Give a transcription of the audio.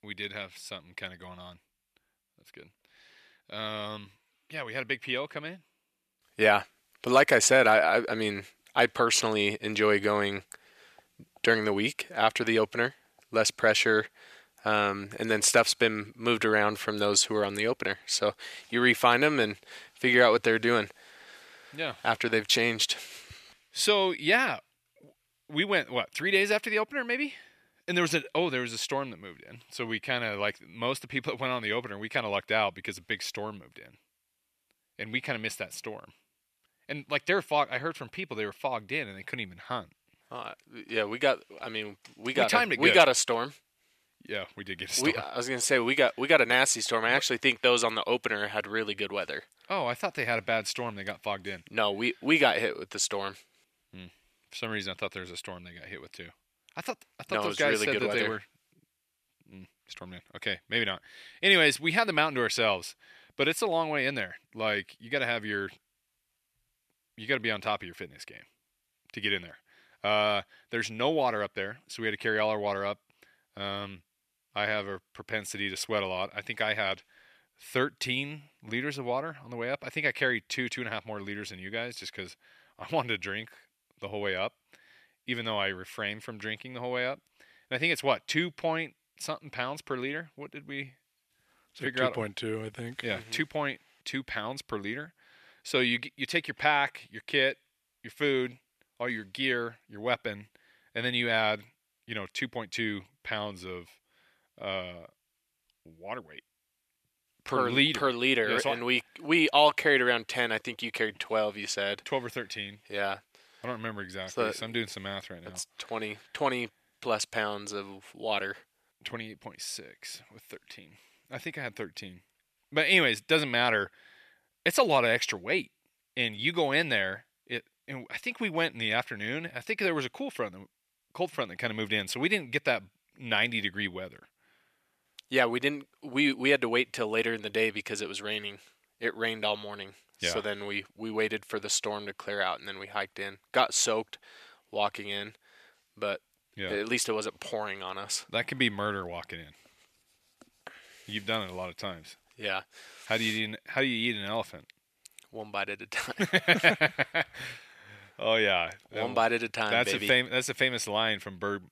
We did have something kind of going on. That's good. Um, yeah, we had a big PO come in. Yeah, but like I said, I I, I mean, I personally enjoy going during the week after the opener, less pressure, um, and then stuff's been moved around from those who are on the opener, so you refine them and figure out what they're doing. Yeah, after they've changed. So yeah, we went what three days after the opener maybe, and there was a oh there was a storm that moved in, so we kind of like most of the people that went on the opener, we kind of lucked out because a big storm moved in. And we kinda of missed that storm. And like they're fog I heard from people they were fogged in and they couldn't even hunt. Uh, yeah, we got I mean we, we got a, we got a storm. Yeah, we did get a storm. We, I was gonna say we got we got a nasty storm. I actually think those on the opener had really good weather. Oh, I thought they had a bad storm, they got fogged in. No, we we got hit with the storm. Hmm. For some reason I thought there was a storm they got hit with too. I thought, I thought no, those guys really said good that weather. they were mm, stormed Storm in. Okay, maybe not. Anyways, we had the mountain to ourselves. But it's a long way in there. Like, you gotta have your you gotta be on top of your fitness game to get in there. Uh there's no water up there, so we had to carry all our water up. Um I have a propensity to sweat a lot. I think I had thirteen liters of water on the way up. I think I carried two, two and a half more liters than you guys just because I wanted to drink the whole way up, even though I refrained from drinking the whole way up. And I think it's what, two point something pounds per liter? What did we 2.2 2, i think yeah 2.2 mm-hmm. 2 pounds per liter so you you take your pack your kit your food all your gear your weapon and then you add you know 2.2 2 pounds of uh, water weight per, per liter per liter yeah, all- and we we all carried around 10 i think you carried 12 you said 12 or 13 yeah i don't remember exactly so, that, so i'm doing some math right now that's 20, 20 plus pounds of water 28.6 with 13 I think I had 13, but anyways, it doesn't matter. it's a lot of extra weight, and you go in there it and I think we went in the afternoon. I think there was a cool front cold front that kind of moved in, so we didn't get that 90 degree weather yeah, we didn't we we had to wait till later in the day because it was raining. It rained all morning, yeah. so then we we waited for the storm to clear out and then we hiked in, got soaked, walking in, but yeah. at least it wasn't pouring on us. that could be murder walking in. You've done it a lot of times. Yeah. How do you how do you eat an elephant? One bite at a time. oh yeah, one um, bite at a time. That's, baby. A, fam- that's a famous line from Bur-